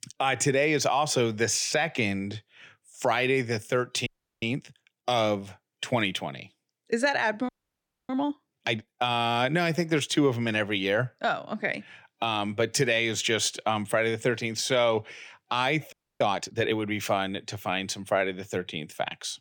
Uh, today is also the second Friday the thirteenth of. Twenty twenty, is that abnormal? I uh, no, I think there's two of them in every year. Oh, okay. Um, but today is just um, Friday the thirteenth, so I thought that it would be fun to find some Friday the thirteenth facts.